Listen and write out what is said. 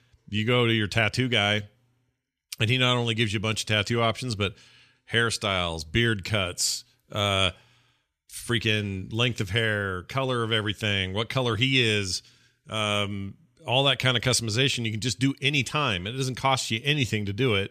you go to your tattoo guy, and he not only gives you a bunch of tattoo options, but hairstyles, beard cuts, uh freaking length of hair, color of everything, what color he is, um, all that kind of customization, you can just do any time, and it doesn't cost you anything to do